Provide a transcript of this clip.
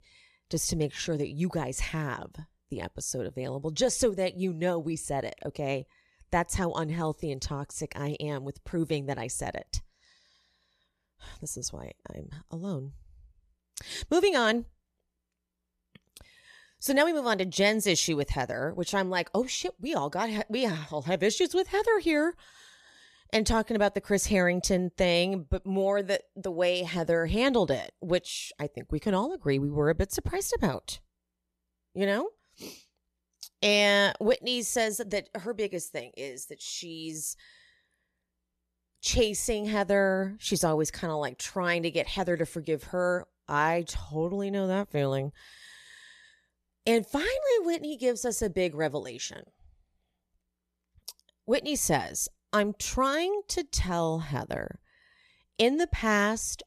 just to make sure that you guys have the episode available just so that you know we said it okay that's how unhealthy and toxic i am with proving that i said it this is why i'm alone moving on so now we move on to Jen's issue with Heather, which I'm like, oh shit, we all got we all have issues with Heather here. And talking about the Chris Harrington thing, but more the the way Heather handled it, which I think we can all agree we were a bit surprised about. You know? And Whitney says that her biggest thing is that she's chasing Heather. She's always kind of like trying to get Heather to forgive her. I totally know that feeling. And finally, Whitney gives us a big revelation. Whitney says, I'm trying to tell Heather in the past